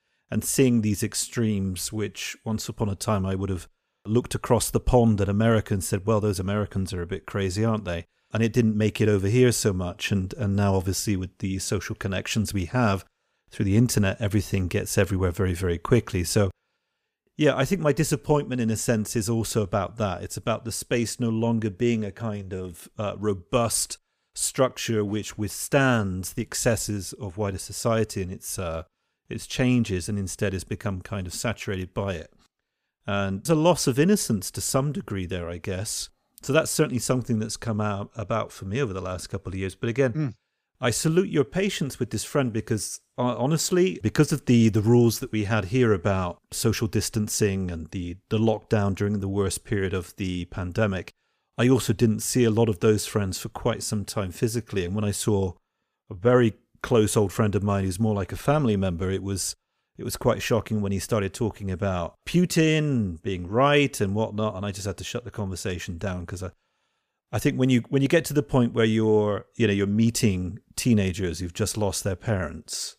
and seeing these extremes, which once upon a time I would have looked across the pond at America and said, well, those Americans are a bit crazy, aren't they? And it didn't make it over here so much. And, and now, obviously, with the social connections we have through the internet, everything gets everywhere very, very quickly. So, yeah, I think my disappointment, in a sense, is also about that. It's about the space no longer being a kind of uh, robust structure which withstands the excesses of wider society and its, uh, its changes, and instead has become kind of saturated by it. And it's a loss of innocence to some degree, there, I guess. So that's certainly something that's come out about for me over the last couple of years but again mm. I salute your patience with this friend because uh, honestly because of the the rules that we had here about social distancing and the the lockdown during the worst period of the pandemic I also didn't see a lot of those friends for quite some time physically and when I saw a very close old friend of mine who's more like a family member it was it was quite shocking when he started talking about Putin being right and whatnot. And I just had to shut the conversation down because I, I think when you, when you get to the point where you're, you know, you're meeting teenagers who've just lost their parents